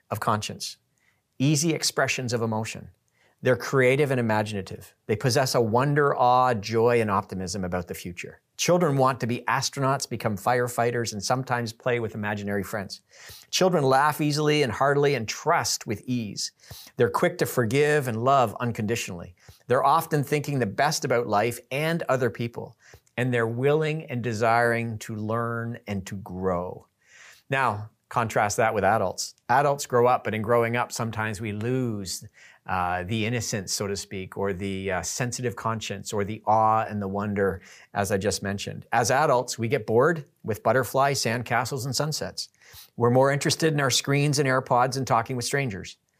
of conscience, easy expressions of emotion. They're creative and imaginative. They possess a wonder, awe, joy, and optimism about the future. Children want to be astronauts, become firefighters, and sometimes play with imaginary friends. Children laugh easily and heartily and trust with ease. They're quick to forgive and love unconditionally. They're often thinking the best about life and other people. And they're willing and desiring to learn and to grow. Now contrast that with adults. Adults grow up, but in growing up, sometimes we lose uh, the innocence, so to speak, or the uh, sensitive conscience, or the awe and the wonder, as I just mentioned. As adults, we get bored with butterflies, sandcastles, and sunsets. We're more interested in our screens and AirPods and talking with strangers.